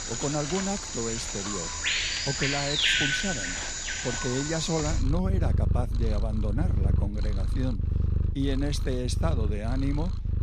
o con algún acto exterior, o que la expulsaran, porque ella sola no era capaz de abandonar la congregación. Y en este estado de ánimo